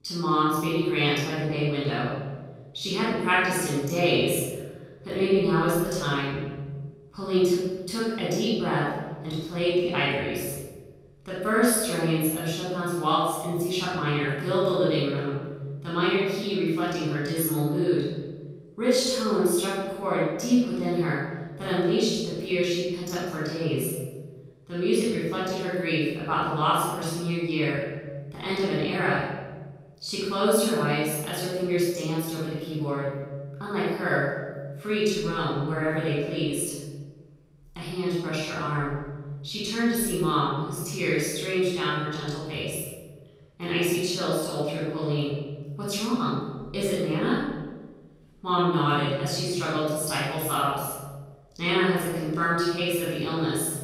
to Mom's baby grand by the bay window. She hadn't practiced in days, but maybe now was the time. Pauline t- took a deep breath and played the ivories. The first strains of Chopin's waltz in C sharp minor filled the living room, the minor key reflecting her dismal mood. Rich tones struck a chord deep within her that unleashed the fear she'd pent up for days. The music reflected her grief about the loss of her senior year, the end of an era. She closed her eyes as her fingers danced over the keyboard, unlike her, free to roam wherever they pleased. A hand brushed her arm. She turned to see Mom, whose tears streamed down her gentle face. An icy chill stole through Pauline. What's wrong? Is it Nana? Mom nodded as she struggled to stifle sobs. Nana has a confirmed case of the illness.